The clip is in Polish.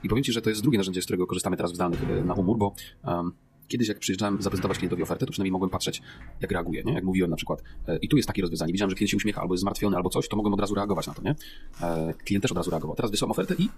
I powiem Ci, że to jest drugie narzędzie, z którego korzystamy teraz w zdalnych na umór, bo um, kiedyś, jak przyjeżdżałem zaprezentować klientowi ofertę, to przynajmniej mogłem patrzeć, jak reaguje. Nie? Jak mówiłem na przykład, e, i tu jest takie rozwiązanie, widziałem, że klient się uśmiecha, albo jest zmartwiony, albo coś, to mogłem od razu reagować na to. Nie? E, klient też od razu reagował. Teraz wysyłam ofertę i